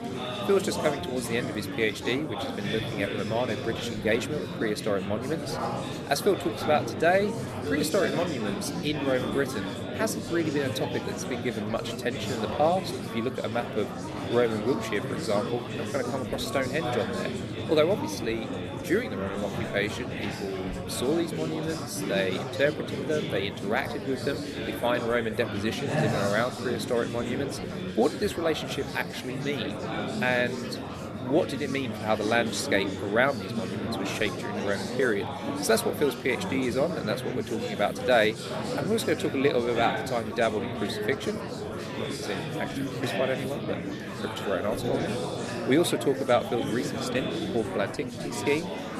Phil's just coming towards the end of his PhD, which has been looking at Romano British engagement with prehistoric monuments. As Phil talks about today, prehistoric monuments in Roman Britain hasn't really been a topic that's been given much attention in the past. If you look at a map of Roman Wiltshire, for example, you're not going to come across Stonehenge on there, although obviously. During the Roman occupation, people saw these monuments, they interpreted them, they interacted with them. We find Roman depositions in and around prehistoric monuments. But what did this relationship actually mean? And what did it mean for how the landscape around these monuments was shaped during the Roman period? So that's what Phil's PhD is on, and that's what we're talking about today. And we're also going to talk a little bit about the time he dabbled in crucifixion, not as in actually crucified anyone, but just wrote an article on it we also talk about phil's recent stint with the portable antiquity scheme